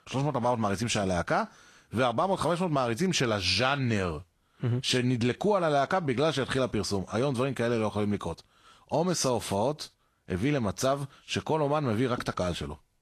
300-400 מעריצים של הלהקה, ו-400-500 מעריצים של הז'אנר, mm-hmm. שנדלקו על הלהקה בגלל שהתחיל הפרסום. היום דברים כאלה לא יכולים לקרות. עומס ההופעות הביא למצב שכל אומן מביא רק את הקהל שלו.